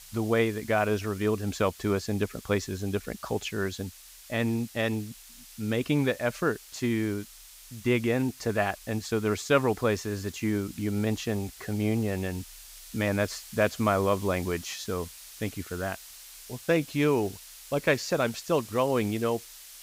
the way that God has revealed himself to us in different places and different cultures and and and making the effort to dig into that. And so there are several places that you you mentioned communion and man, that's that's my love language. So thank you for that. Well thank you. Like I said, I'm still growing. You know,